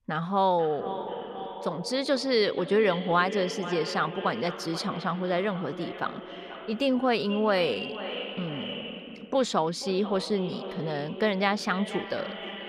然后总之就是，我觉得人活在这个世界上，不管你在职场上或在任何地方。一定会因为嗯不熟悉，或是你可能跟人家相处的